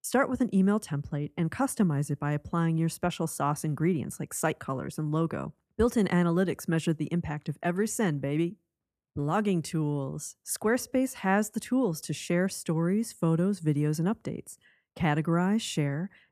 Start with an email template and customize it by applying your special sauce ingredients like site colors and logo. Built in analytics measure the impact of every send, baby. Blogging tools Squarespace has the tools to share stories, photos, videos, and updates. Categorize, share,